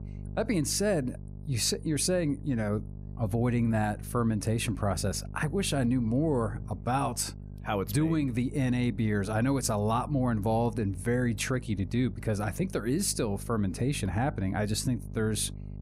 being said, you you're saying you know avoiding that fermentation process. I wish I knew more about how it's doing made. the na beers. I know it's a lot more involved and very tricky to do because I think there is still fermentation happening. I just think that there's